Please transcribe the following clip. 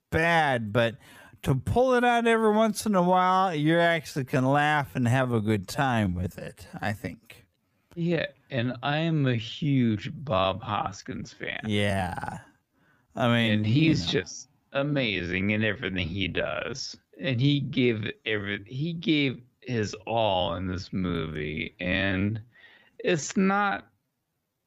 bad. But to pull it out every once in a while, you actually can laugh and have a good time with it. I think. Yeah, and I am a huge Bob Hoskins fan. Yeah. I mean, and he's you know. just amazing in everything he does, and he gave every, he gave his all in this movie. And it's not